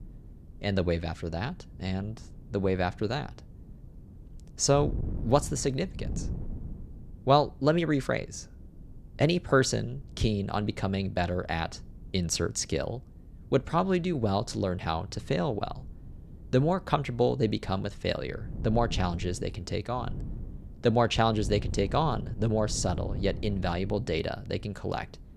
And the wave after that, and the wave after that. So, what's the significance? Well, let me rephrase. Any person keen on becoming better at insert skill would probably do well to learn how to fail well. The more comfortable they become with failure, the more challenges they can take on. The more challenges they can take on, the more subtle yet invaluable data they can collect